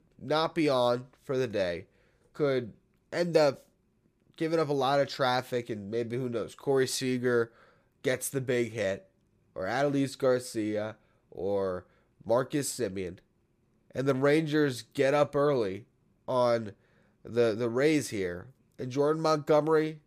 not be on for the day, could end up giving up a lot of traffic, and maybe who knows, Corey Seager gets the big hit. Or Adeliz Garcia or Marcus Simeon. And the Rangers get up early on the, the Rays here. And Jordan Montgomery,